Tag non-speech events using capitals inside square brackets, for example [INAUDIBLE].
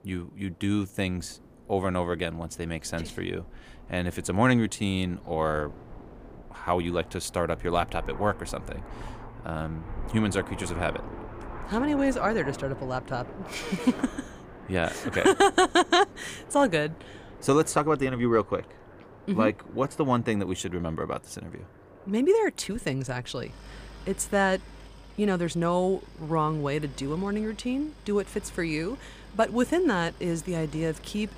you, you do things over and over again once they make sense for you and if it's a morning routine or how you like to start up your laptop at work or something um, humans are creatures of habit how many ways are there to start up a laptop? [LAUGHS] yeah, okay. [LAUGHS] it's all good. So let's talk about the interview real quick. Mm-hmm. Like, what's the one thing that we should remember about this interview? Maybe there are two things, actually. It's that, you know, there's no wrong way to do a morning routine, do what fits for you. But within that is the idea of keep